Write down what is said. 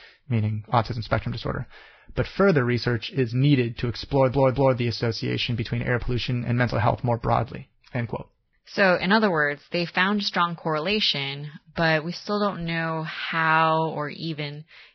meaning autism spectrum disorder. But further research is needed to explore the association between air pollution and mental health more broadly. End quote. So in other words, they found strong correlation, but we still don't know how or even